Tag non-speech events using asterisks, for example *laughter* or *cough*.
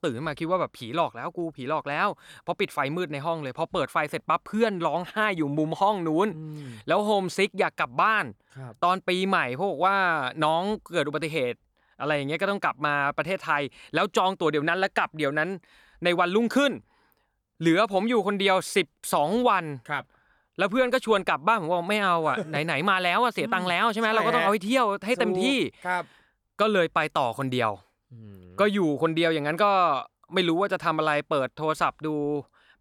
ตื่นขึ้นมาคิดว่าแบบผีหลอกแล้วกูผีหลอกแล้วพอปิดไฟมืดในห้องเลยเพอเปิดไฟเสร็จปั๊บเพื่อนร้องไห้อยู่มุมห้องนูน้นแล้วโฮมซิกอยากกลับบ้านตอนปีใหม่พวกว่าน้องเกิดอุบัติเหตุอะไรอย่างเงี้ยก็ต้องกลับมาประเทศไทยแล้วจองตัวเดี๋ยวนั้นแล้วกลับเดี๋ยวนั้นในวันลุ่งขึ้นหลือผมอยู่คนเดียว12วันครับแล้วเพื่อนก็ชวนกลับบ้านผมว่าไม่เอาอ่ะ *coughs* ไหนไหนมาแล้วอ่ะเสียตังแล้วใช่ไหม *coughs* เราก็ต้องเอาไปเที่ยวให้ *coughs* เต็มที่ครับก็เลยไปต่อคนเดียวก็อยู่คนเดียวอย่างนั้นก็ไม่รู้ว่าจะทําอะไรเปิดโทรศัพท์ดู